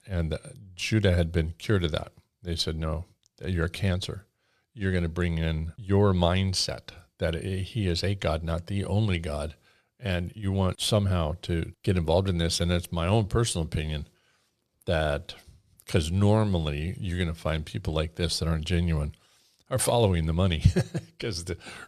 And Judah had been cured of that. They said, no, you're a cancer. You're going to bring in your mindset that he is a God, not the only God. And you want somehow to get involved in this, and it's my own personal opinion that because normally you're going to find people like this that aren't genuine are following the money because